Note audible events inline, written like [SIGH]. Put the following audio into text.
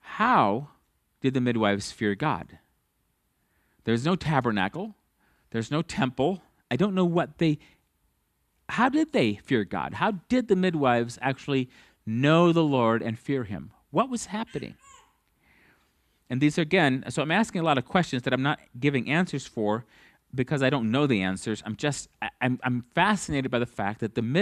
How did the midwives fear God? There's no tabernacle, there's no temple. I don't know what they. How did they fear God? How did the midwives actually know the Lord and fear Him? What was happening? [LAUGHS] and these are again so i'm asking a lot of questions that i'm not giving answers for because i don't know the answers i'm just I'm, I'm fascinated by the fact that the